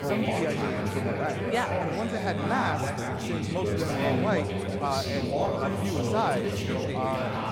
some of the GI Joes were from Rhode Island. Yeah. And the ones that had masks, since most of them were all white, uh, a, a few aside, uh,